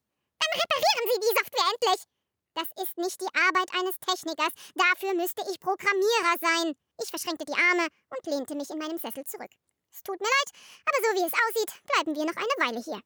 Dann reparieren Sie die Software endlich! Das ist nicht die Arbeit eines Technikers, dafür müsste ich Programmierer sein. Ich verschränkte die Arme und lehnte mich in meinem Sessel zurück. Es tut mir leid, aber so wie es aussieht, bleiben wir noch eine Weile hier.